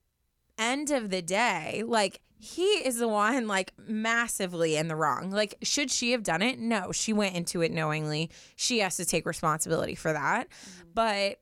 end of the day, like. He is the one like massively in the wrong. Like, should she have done it? No, she went into it knowingly. She has to take responsibility for that. Mm-hmm. But